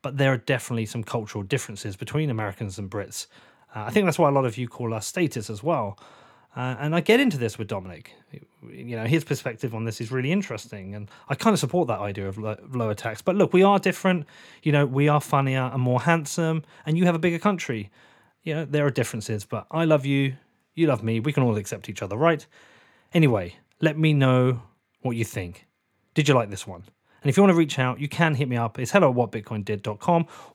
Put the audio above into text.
but there are definitely some cultural differences between americans and brits uh, i think that's why a lot of you call us status as well uh, and i get into this with dominic you know his perspective on this is really interesting and i kind of support that idea of, lo- of lower tax but look we are different you know we are funnier and more handsome and you have a bigger country yeah, there are differences, but I love you. You love me. We can all accept each other, right? Anyway, let me know what you think. Did you like this one? And if you want to reach out, you can hit me up. It's hellowhatbitcoindid.com. dot com,